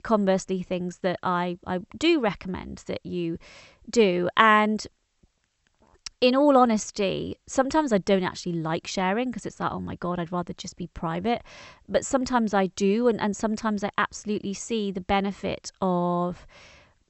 conversely things that i, I do recommend that you do and in all honesty, sometimes I don't actually like sharing because it's like, oh my God, I'd rather just be private. But sometimes I do and, and sometimes I absolutely see the benefit of